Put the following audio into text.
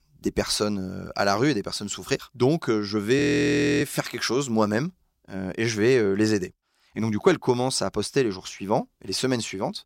des personnes à la rue et des personnes souffrir. Donc, je vais faire quelque chose moi-même et je vais les aider. Et donc du coup elle commence à poster les jours suivants et Les semaines suivantes